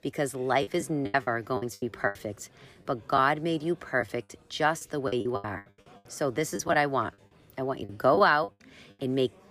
because life is never going to be perfect, but God made you perfect just the way you are. So, this is what I want I want you to go out and make